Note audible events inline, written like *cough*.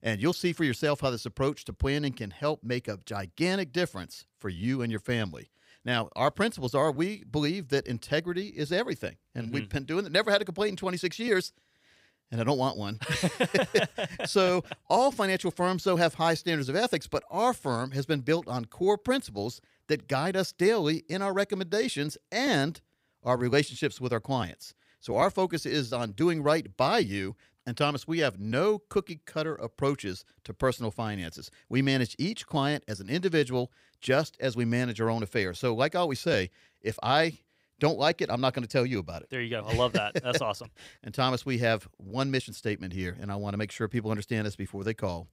And you'll see for yourself how this approach to planning can help make a gigantic difference for you and your family. Now, our principles are, we believe that integrity is everything. And mm-hmm. we've been doing that, never had a complaint in 26 years and I don't want one. *laughs* *laughs* so all financial firms so have high standards of ethics, but our firm has been built on core principles that guide us daily in our recommendations and our relationships with our clients. So our focus is on doing right by you and, Thomas, we have no cookie cutter approaches to personal finances. We manage each client as an individual, just as we manage our own affairs. So, like I always say, if I don't like it, I'm not going to tell you about it. There you go. I love that. That's awesome. *laughs* and, Thomas, we have one mission statement here, and I want to make sure people understand this before they call.